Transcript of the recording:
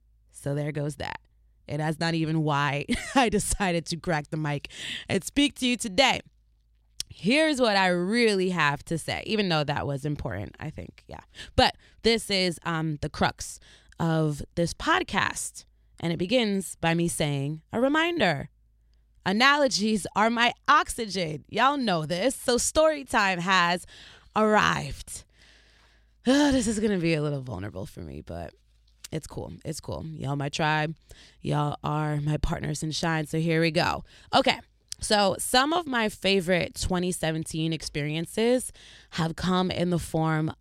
So there goes that. And that's not even why I decided to crack the mic and speak to you today. Here's what I really have to say, even though that was important, I think. Yeah. But this is um the crux. Of this podcast. And it begins by me saying a reminder analogies are my oxygen. Y'all know this. So story time has arrived. Ugh, this is going to be a little vulnerable for me, but it's cool. It's cool. Y'all, my tribe. Y'all are my partners in shine. So here we go. Okay. So, some of my favorite 2017 experiences have come in the form